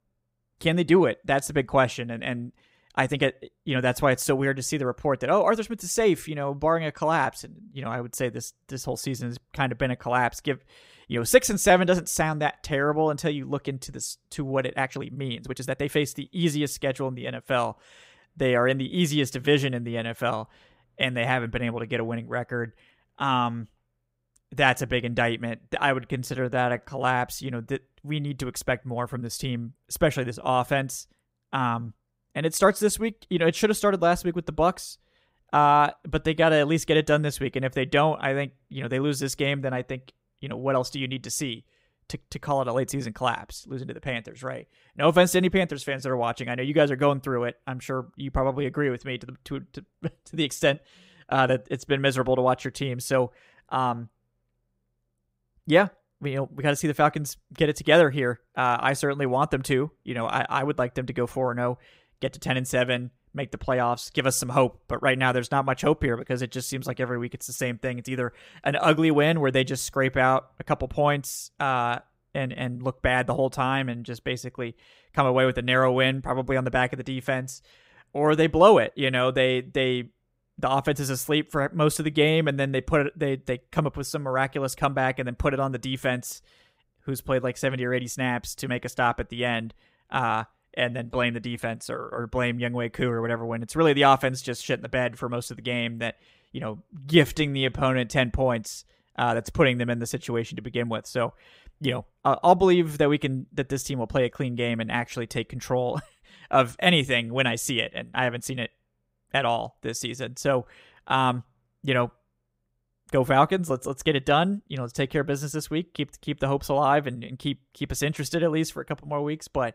can they do it? That's the big question. And, and I think it, you know, that's why it's so weird to see the report that, Oh, Arthur Smith is safe, you know, barring a collapse. And, you know, I would say this, this whole season has kind of been a collapse give, you know, six and seven doesn't sound that terrible until you look into this, to what it actually means, which is that they face the easiest schedule in the NFL. They are in the easiest division in the NFL and they haven't been able to get a winning record. Um, that's a big indictment. I would consider that a collapse, you know, that we need to expect more from this team, especially this offense. Um and it starts this week. You know, it should have started last week with the Bucks. Uh but they got to at least get it done this week and if they don't, I think, you know, they lose this game, then I think, you know, what else do you need to see to to call it a late season collapse? Losing to the Panthers, right? No offense to any Panthers fans that are watching. I know you guys are going through it. I'm sure you probably agree with me to the, to to, to the extent uh that it's been miserable to watch your team. So, um yeah, we you know, we gotta see the Falcons get it together here. uh I certainly want them to. You know, I I would like them to go four and zero, get to ten and seven, make the playoffs, give us some hope. But right now, there's not much hope here because it just seems like every week it's the same thing. It's either an ugly win where they just scrape out a couple points, uh, and and look bad the whole time and just basically come away with a narrow win, probably on the back of the defense, or they blow it. You know, they they the offense is asleep for most of the game and then they put it they they come up with some miraculous comeback and then put it on the defense who's played like 70 or 80 snaps to make a stop at the end uh and then blame the defense or, or blame young way or whatever when it's really the offense just shit in the bed for most of the game that you know gifting the opponent 10 points uh that's putting them in the situation to begin with so you know i'll believe that we can that this team will play a clean game and actually take control of anything when i see it and i haven't seen it at all this season so um you know go falcons let's let's get it done you know let's take care of business this week keep keep the hopes alive and, and keep keep us interested at least for a couple more weeks but